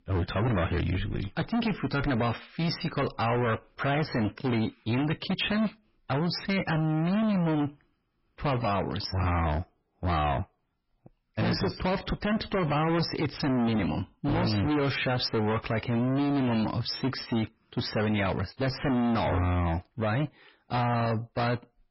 are we talking about here usually? I think if we're talking about physical hour presently in the kitchen, I would say a minimum 12 hours. Wow. Wow. And 10 to 12 to 10 to 12 hours it's a minimum. Most mm-hmm. real chefs they work like a minimum of 60 to 70 hours. That's a norm. Wow. Right? Uh, but